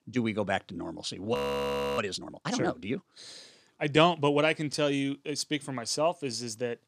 do we go back to normalcy? What is normal? I don't sure. know. Do you? I don't. But what I can tell you, I speak for myself, is is that